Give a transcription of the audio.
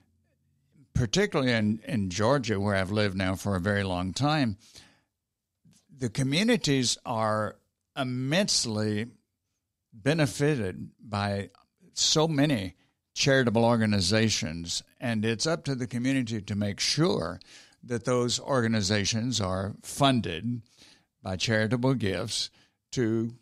particularly in, in Georgia, where I've lived now for a very long time the communities are immensely benefited by so many charitable organizations and it's up to the community to make sure that those organizations are funded by charitable gifts to